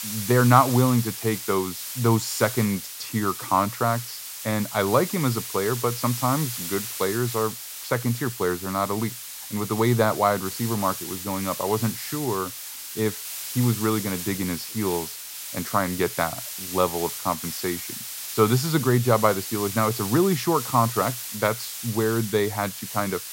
They're not willing to take those those second tier contracts. And I like him as a player, but sometimes good players are second tier players, they're not elite. And with the way that wide receiver market was going up, I wasn't sure if he was really going to dig in his heels and try and get that level of compensation. So this is a great job by the Steelers. Now it's a really short contract. That's where they had to kind of